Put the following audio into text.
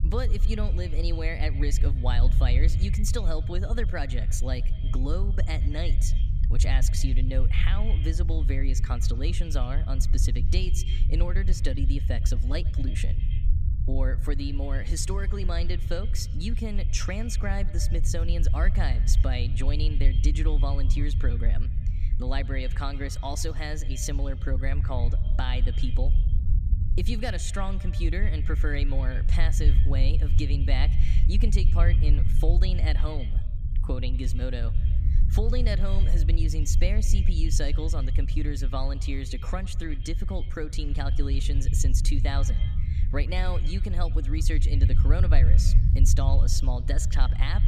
But if you don't live anywhere at risk of wildfires, you can still help with other projects like Globe at Night, which asks you to note how visible various constellations are on specific dates in order to study the effects of light pollution or for the more historically minded folks you can transcribe the smithsonian's archives by joining their digital volunteers program the library of congress also has a similar program called by the people if you've got a strong computer and prefer a more passive way of giving back you can take part in folding at home quoting gizmodo Folding at Home has been using spare CPU cycles on the computers of volunteers to crunch through difficult protein calculations since 2000. Right now, you can help with research into the coronavirus. Install a small desktop app,